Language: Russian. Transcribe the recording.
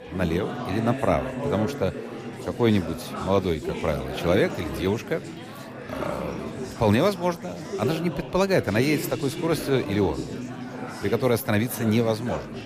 налево или направо, потому что какой-нибудь молодой, как правило, человек или девушка, вполне возможно, она же не предполагает, она едет с такой скоростью, или он, при которой остановиться невозможно